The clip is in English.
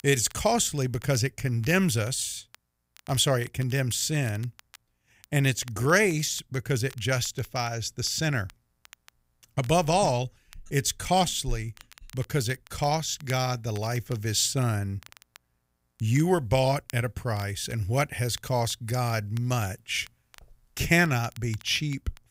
It is costly because it condemns us. I'm sorry, it condemns sin. And it's grace because it justifies the sinner. Above all, it's costly because it costs God the life of his son. You were bought at a price, and what has cost God much cannot be cheap